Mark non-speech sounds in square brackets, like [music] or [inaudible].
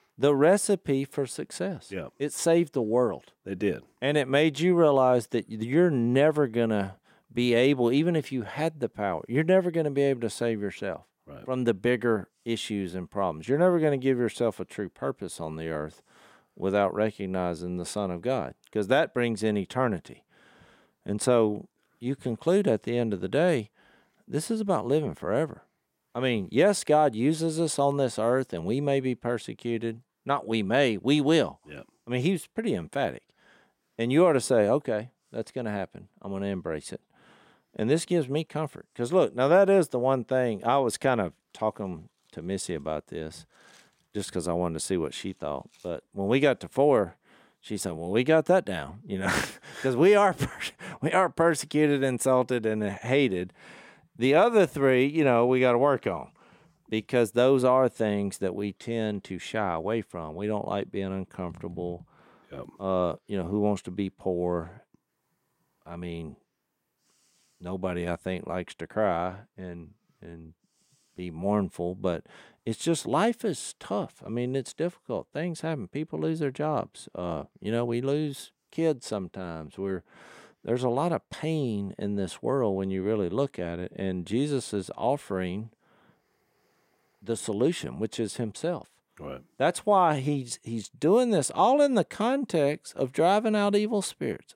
the recipe for success. Yeah. It saved the world. It did. And it made you realize that you're never going to be able, even if you had the power, you're never going to be able to save yourself from the bigger issues and problems you're never going to give yourself a true purpose on the earth without recognizing the son of god because that brings in eternity and so you conclude at the end of the day this is about living forever. i mean yes god uses us on this earth and we may be persecuted not we may we will yeah i mean he was pretty emphatic and you are to say okay that's going to happen i'm going to embrace it. And this gives me comfort because look, now that is the one thing I was kind of talking to Missy about this, just because I wanted to see what she thought. But when we got to four, she said, "Well, we got that down, you know, because [laughs] we are [laughs] we are persecuted, insulted, and hated." The other three, you know, we got to work on because those are things that we tend to shy away from. We don't like being uncomfortable. Yep. Uh, you know, who wants to be poor? I mean. Nobody, I think, likes to cry and, and be mournful, but it's just life is tough. I mean, it's difficult. Things happen. People lose their jobs. Uh, you know, we lose kids sometimes. We're, there's a lot of pain in this world when you really look at it. And Jesus is offering the solution, which is Himself. Right. That's why he's, he's doing this all in the context of driving out evil spirits,